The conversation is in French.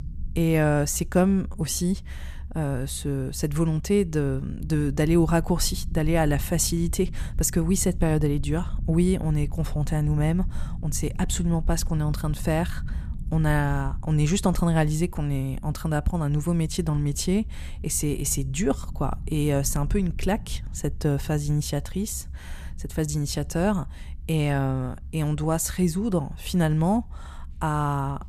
Et euh, c'est comme aussi euh, ce, cette volonté de, de, d'aller au raccourci, d'aller à la facilité. Parce que oui, cette période, elle est dure. Oui, on est confronté à nous-mêmes. On ne sait absolument pas ce qu'on est en train de faire. On, a, on est juste en train de réaliser qu'on est en train d'apprendre un nouveau métier dans le métier. Et c'est, et c'est dur, quoi. Et c'est un peu une claque, cette phase initiatrice, cette phase d'initiateur. Et, et on doit se résoudre, finalement, à